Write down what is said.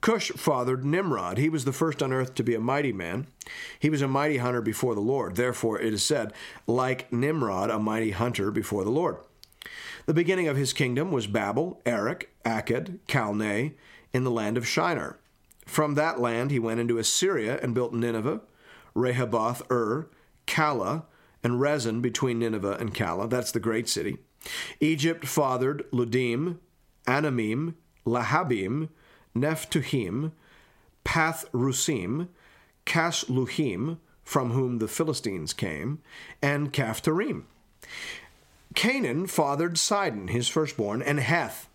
Cush fathered Nimrod, he was the first on earth to be a mighty man. He was a mighty hunter before the Lord, therefore it is said, like Nimrod a mighty hunter before the Lord. The beginning of his kingdom was Babel, Erech, Akkad, Calneh, in the land of Shinar. From that land he went into Assyria and built Nineveh, Rehoboth, Ur, Calah, and Rezin between Nineveh and Calah. That's the great city. Egypt fathered Ludim, Anamim, Lahabim, Neftuhim, Pathrusim, Kasluhim, from whom the Philistines came, and Kaphtarim. Canaan fathered Sidon, his firstborn, and Heth,